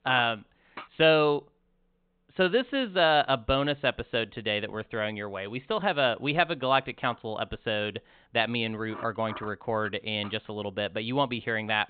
so. So this is a bonus episode today that we're throwing your way. We still have a we have a Galactic Council episode that me and Root are going to record in just a little bit, but you won't be hearing that